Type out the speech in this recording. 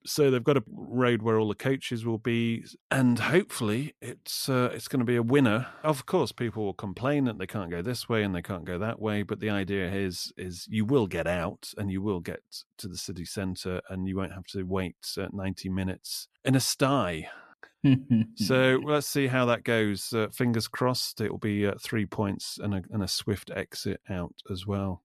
so they've got a road where all the coaches will be and hopefully it's uh, it's going to be a winner. of course people will complain that they can't go this way and they can't go that way, but the idea is, is you will get out and you will get to the city centre and you won't have to wait certain 90 minutes in a sty. so let's see how that goes. Uh, fingers crossed, it will be uh, three points and a, and a swift exit out as well.